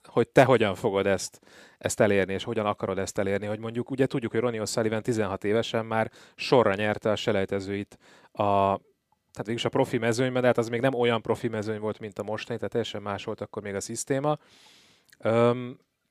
hogy te hogyan fogod ezt ezt elérni és hogyan akarod ezt elérni, hogy mondjuk ugye tudjuk, hogy Ronnie O'Sullivan 16 évesen már sorra nyerte a selejtezőit, a, tehát végül a profi mezőnyben, de hát az még nem olyan profi mezőny volt, mint a mostani, tehát teljesen más volt akkor még a szisztéma. Üm,